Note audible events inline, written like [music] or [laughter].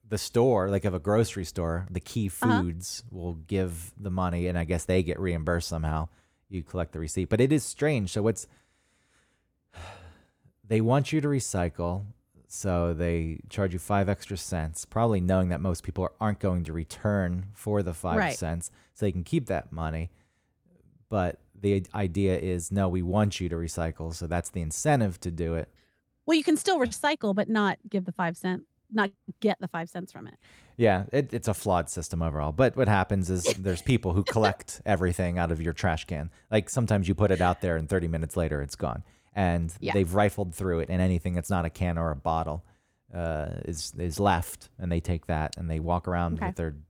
The store, like of a grocery store, the key foods uh-huh. will give the money, and I guess they get reimbursed somehow. You collect the receipt, but it is strange. So what's they want you to recycle? So they charge you five extra cents, probably knowing that most people aren't going to return for the five right. cents, so they can keep that money. But the idea is, no, we want you to recycle, so that's the incentive to do it. Well, you can still recycle, but not give the five cents, not get the five cents from it. Yeah, it, it's a flawed system overall. But what happens is [laughs] there's people who collect everything out of your trash can. Like sometimes you put it out there, and 30 minutes later, it's gone, and yeah. they've rifled through it, and anything that's not a can or a bottle uh, is is left, and they take that and they walk around okay. with their